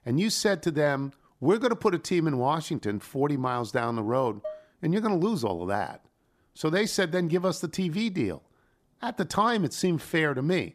And you said to them, we're going to put a team in Washington 40 miles down the road, and you're going to lose all of that. So they said, then give us the TV deal. At the time, it seemed fair to me.